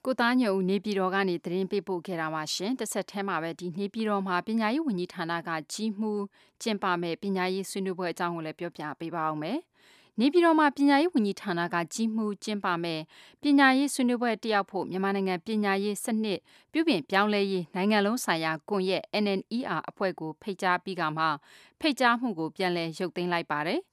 ကိုသားညိုဦးနေပြည်တော်ကနေတင်ပြဖို့ခဲ့တာပါရှင်တသက်ထဲမှာပဲဒီနေပြည်တော်မှာပညာရေးဝန်ကြီးဌာနကကြီးမှုကျင်ပါမယ်ပညာရေးဆွေးနွေးပွဲအကြောင်းကိုလည်းပြောပြပေးပါအောင်မယ်နေပြည်တော်မှပညာရေးဝန်ကြီးဌာနကကြီးမှူးကျင်းပမယ်ပညာရေးဆွေးနွေးပွဲတရာဖို့မြန်မာနိုင်ငံပညာရေးစနစ်ပြုပြင်ပြောင်းလဲရေးနိုင်ငံလုံးဆိုင်ရာကွန်ရက် NNER အဖွဲ့ကိုဖိတ်ကြားပြီးကမှာဖိတ်ကြားမှုကိုပြန်လည်ရုပ်သိမ်းလိုက်ပါတယ